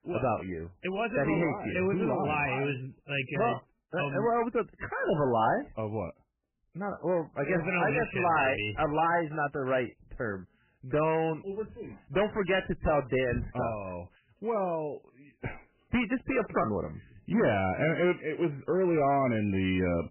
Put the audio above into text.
about you it was that he hates lie. you it wasn't Who, a lie why? it was like a, well, uh, om- well it was a kind of a lie of what not well I guess omission, I guess lie maybe. a lie is not the right term don't Oversleep. don't forget to tell Dan stuff oh. well be just be upfront with him yeah and it, it was early on in the